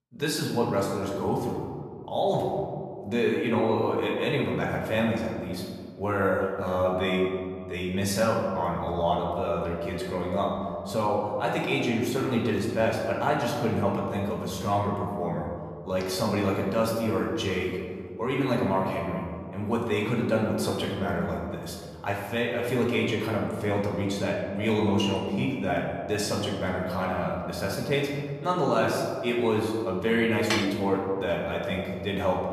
this is what wrestlers go through all of them they, you know any of them that have families at least where uh they they miss out on a lot of uh, their kids growing up so i think aj certainly did his best but i just couldn't help but think of a stronger performer like somebody like a dusty or a jake or even like a mark henry and what they could have done with subject matter like this I, fe- I feel like aj kind of failed to reach that real emotional peak that this subject matter kind of necessitates nonetheless it was a very nice retort that i think did help